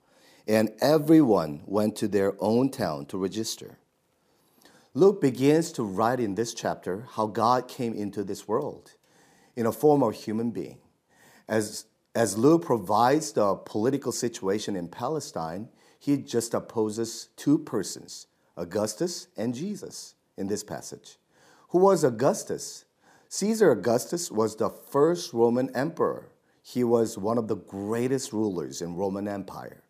and everyone went to their own town to register luke begins to write in this chapter how god came into this world in a form of a human being. As, as luke provides the political situation in palestine, he just opposes two persons, augustus and jesus, in this passage. who was augustus? caesar augustus was the first roman emperor. he was one of the greatest rulers in roman empire.